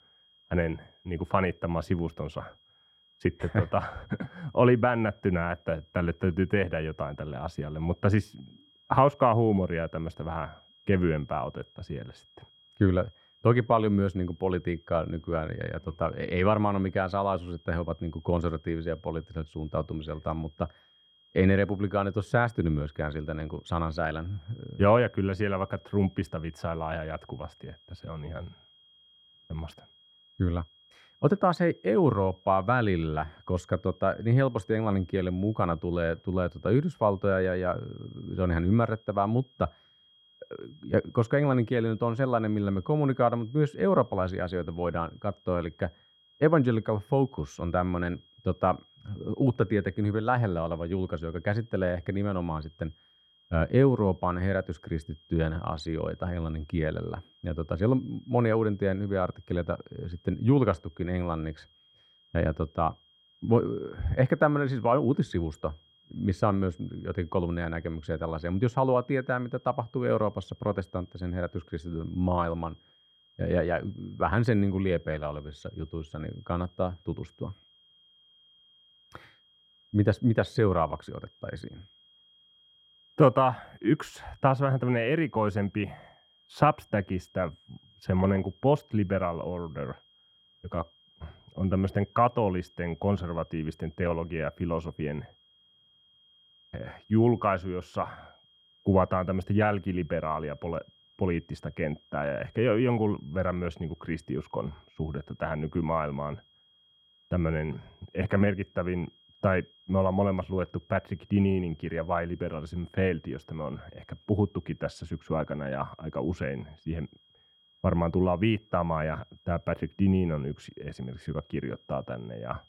hänen niin fanittama sivustonsa sitten <tos-> tota, oli bännättynä, että tälle täytyy tehdä jotain tälle asialle. Mutta siis hauskaa huumoria ja tämmöistä vähän kevyempää otetta siellä sitten. Kyllä. Toki paljon myös niin kuin politiikkaa nykyään. ja, ja, ja mm. tota, Ei varmaan ole mikään salaisuus, että he ovat niin kuin konservatiivisia poliittiselta suuntautumiseltaan, mutta ei ne republikaanit ole säästynyt myöskään siltä niin kuin sanansäilän. Joo, ja kyllä siellä vaikka Trumpista vitsaillaan ajan jatkuvasti, että se on ihan semmoista. Kyllä. Otetaan se Eurooppaa välillä, koska tota, niin helposti englannin kielen mukana tulee, tulee tota Yhdysvaltoja ja, ja, se on ihan ymmärrettävää, mutta ja koska englannin kieli nyt on sellainen, millä me kommunikoidaan, mutta myös eurooppalaisia asioita voidaan katsoa, eli Evangelical Focus on tämmöinen tota, uutta tietenkin hyvin lähellä oleva julkaisu, joka käsittelee ehkä nimenomaan Euroopan herätyskristittyjen asioita englannin kielellä. Ja tota, siellä on monia uuden tien hyviä artikkeleita sitten julkaistukin englanniksi. Ja, ja tota, voi, ehkä tämmöinen siis vain uutissivusto, missä on myös jotenkin näkemyksiä tällaisia. Mutta jos haluaa tietää, mitä tapahtuu Euroopassa protestanttisen herätyskristityn maailman ja, ja, ja, vähän sen niin kuin liepeillä olevissa jutuissa, niin kannattaa tutustua. Mitä seuraavaksi otettaisiin? Tota, yksi taas vähän tämmöinen erikoisempi Substackista semmoinen kuin Post-Liberal Order, joka on tämmöisten katolisten, konservatiivisten teologian ja filosofian julkaisu, jossa kuvataan tämmöistä jälkiliberaalia poliittista kenttää ja ehkä jo, jonkun verran myös niin kuin kristiuskon suhdetta tähän nykymaailmaan. Tämmöinen ehkä merkittävin tai me ollaan molemmat luettu Patrick Diniinin kirja Vai Liberalism Failed, josta me on ehkä puhuttukin tässä syksy aikana ja aika usein siihen varmaan tullaan viittaamaan. Tämä Patrick Dini on yksi esimerkiksi, joka kirjoittaa tänne ja